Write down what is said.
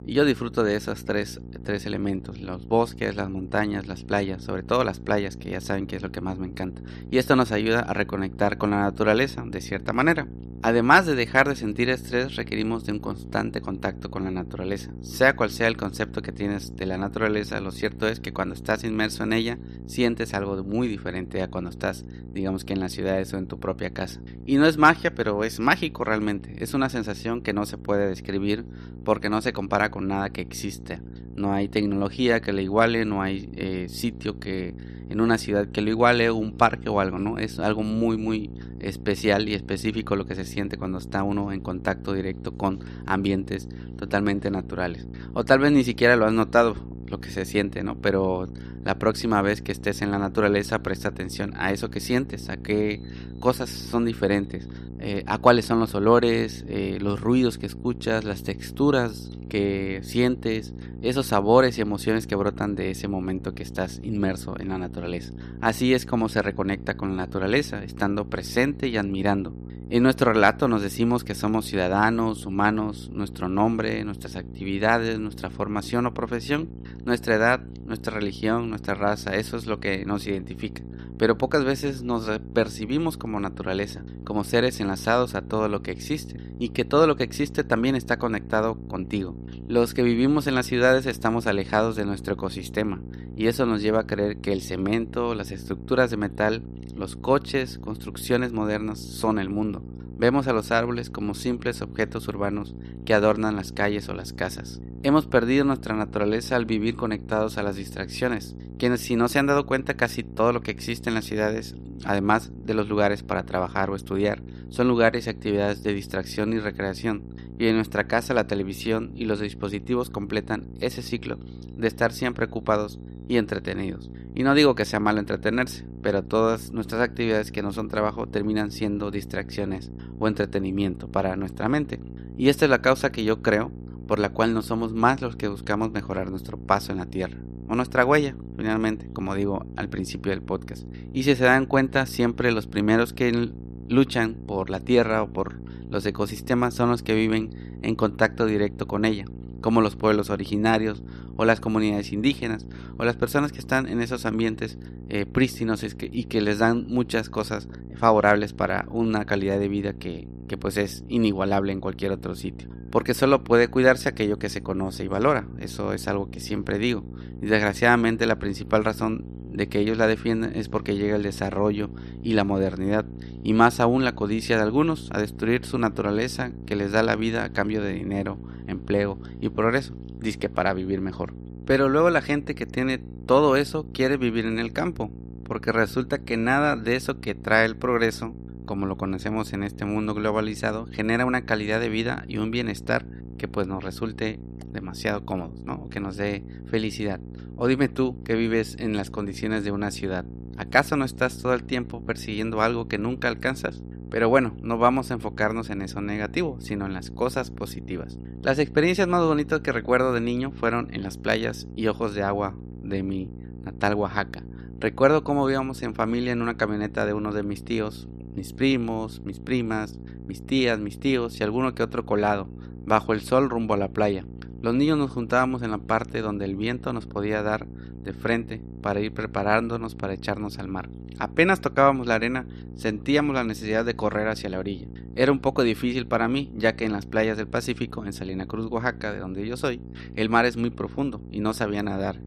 y yo disfruto de esos tres, tres elementos, los bosques, las montañas, las playas, sobre todo las playas, que ya saben que es lo que más me encanta, y esto nos ayuda a reconectar con la naturaleza, de cierta manera. Además de dejar de sentir estrés, requerimos de un constante contacto con la naturaleza. Sea cual sea el concepto que tienes de la naturaleza, lo cierto es que cuando estás inmerso en ella, sientes algo muy diferente a cuando estás, digamos que, en las ciudades o en tu propia casa. Y no es magia, pero es mágico realmente, es una sensación que no se puede describir porque no se compara con nada que existe no hay tecnología que le iguale no hay eh, sitio que en una ciudad que lo iguale un parque o algo no es algo muy muy especial y específico lo que se siente cuando está uno en contacto directo con ambientes totalmente naturales o tal vez ni siquiera lo has notado lo que se siente, ¿no? Pero la próxima vez que estés en la naturaleza, presta atención a eso que sientes, a qué cosas son diferentes, eh, a cuáles son los olores, eh, los ruidos que escuchas, las texturas que sientes, esos sabores y emociones que brotan de ese momento que estás inmerso en la naturaleza. Así es como se reconecta con la naturaleza, estando presente y admirando. En nuestro relato nos decimos que somos ciudadanos, humanos, nuestro nombre, nuestras actividades, nuestra formación o profesión, nuestra edad, nuestra religión, nuestra raza, eso es lo que nos identifica. Pero pocas veces nos percibimos como naturaleza, como seres enlazados a todo lo que existe y que todo lo que existe también está conectado contigo. Los que vivimos en las ciudades estamos alejados de nuestro ecosistema y eso nos lleva a creer que el cemento, las estructuras de metal, los coches, construcciones modernas son el mundo. Vemos a los árboles como simples objetos urbanos que adornan las calles o las casas. Hemos perdido nuestra naturaleza al vivir conectados a las distracciones, quienes si no se han dado cuenta casi todo lo que existe en las ciudades, además de los lugares para trabajar o estudiar, son lugares y actividades de distracción y recreación. Y en nuestra casa la televisión y los dispositivos completan ese ciclo de estar siempre ocupados y entretenidos. Y no digo que sea malo entretenerse pero todas nuestras actividades que no son trabajo terminan siendo distracciones o entretenimiento para nuestra mente. Y esta es la causa que yo creo por la cual no somos más los que buscamos mejorar nuestro paso en la Tierra o nuestra huella, finalmente, como digo al principio del podcast. Y si se dan cuenta, siempre los primeros que luchan por la Tierra o por los ecosistemas son los que viven en contacto directo con ella como los pueblos originarios o las comunidades indígenas o las personas que están en esos ambientes eh, prístinos y que, y que les dan muchas cosas favorables para una calidad de vida que que pues es inigualable en cualquier otro sitio porque solo puede cuidarse aquello que se conoce y valora eso es algo que siempre digo y desgraciadamente la principal razón de que ellos la defienden es porque llega el desarrollo y la modernidad y más aún la codicia de algunos a destruir su naturaleza que les da la vida a cambio de dinero empleo y progreso, dice que para vivir mejor. Pero luego la gente que tiene todo eso quiere vivir en el campo, porque resulta que nada de eso que trae el progreso, como lo conocemos en este mundo globalizado, genera una calidad de vida y un bienestar que pues nos resulte demasiado cómodos, ¿no? Que nos dé felicidad. O dime tú que vives en las condiciones de una ciudad. ¿Acaso no estás todo el tiempo persiguiendo algo que nunca alcanzas? Pero bueno, no vamos a enfocarnos en eso negativo, sino en las cosas positivas. Las experiencias más bonitas que recuerdo de niño fueron en las playas y ojos de agua de mi natal Oaxaca. Recuerdo cómo vivíamos en familia en una camioneta de uno de mis tíos, mis primos, mis primas, mis tías, mis tíos y alguno que otro colado bajo el sol rumbo a la playa. Los niños nos juntábamos en la parte donde el viento nos podía dar de frente para ir preparándonos para echarnos al mar. Apenas tocábamos la arena sentíamos la necesidad de correr hacia la orilla. Era un poco difícil para mí, ya que en las playas del Pacífico, en Salina Cruz, Oaxaca, de donde yo soy, el mar es muy profundo y no sabía nadar,